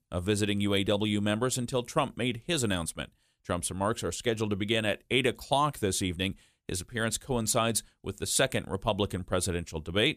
of visiting UAW members until Trump made his announcement. Trump's remarks are scheduled to begin at 8 o'clock this evening. His appearance coincides with the second Republican presidential